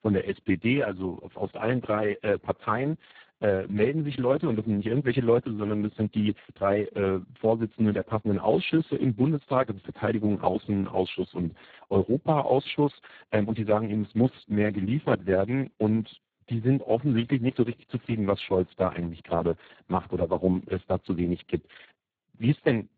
von der SPD, also aus allen drei äh, Parteien. Äh, melden sich Leute und das sind nicht irgendwelche Leute, sondern das sind die drei äh, Vorsitzenden der passenden Ausschüsse im Bundestag, also Verteidigung, Außenausschuss und Europaausschuss ähm, und die sagen eben es muss mehr geliefert werden und die sind offensichtlich nicht so richtig zufrieden, was Scholz da eigentlich gerade macht oder warum es da zu wenig gibt. Wie ist denn